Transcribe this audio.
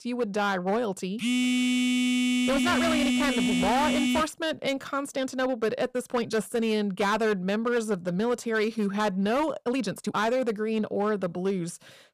you would die royalty. There was not really any kind of law enforcement in Constantinople, but at this point, Justinian gathered members of the military who had no allegiance to either the green or the blues,